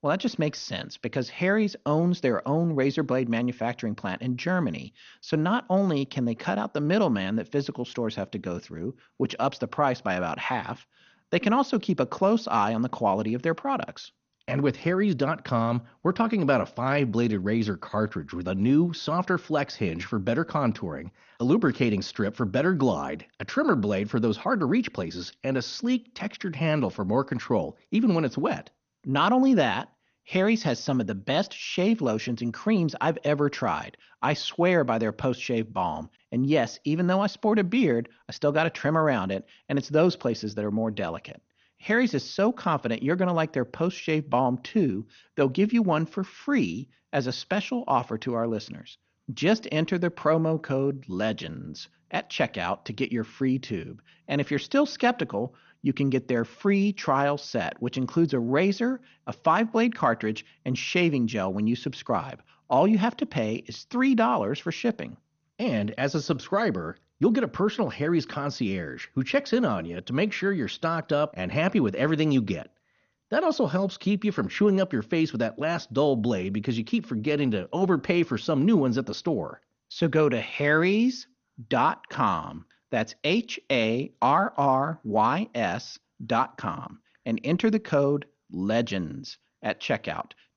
Well that just makes sense because Harry's owns their own razor blade manufacturing plant in Germany. So not only can they cut out the middleman that physical stores have to go through, which ups the price by about half, they can also keep a close eye on the quality of their products. And with Harrys.com, we're talking about a five-bladed razor cartridge with a new softer flex hinge for better contouring, a lubricating strip for better glide, a trimmer blade for those hard-to-reach places, and a sleek textured handle for more control even when it's wet. Not only that, Harry's has some of the best shave lotions and creams I've ever tried. I swear by their post-shave balm. And yes, even though I sport a beard, I still got to trim around it, and it's those places that are more delicate. Harry's is so confident you're going to like their post-shave balm too. They'll give you one for free as a special offer to our listeners. Just enter the promo code LEGENDS at checkout to get your free tube. And if you're still skeptical, you can get their free trial set, which includes a razor, a five blade cartridge, and shaving gel when you subscribe. All you have to pay is $3 for shipping. And as a subscriber, you'll get a personal Harry's concierge who checks in on you to make sure you're stocked up and happy with everything you get. That also helps keep you from chewing up your face with that last dull blade because you keep forgetting to overpay for some new ones at the store. So go to harrys.com. That's H-A-R-R-Y-S dot com. And enter the code LEGENDS at checkout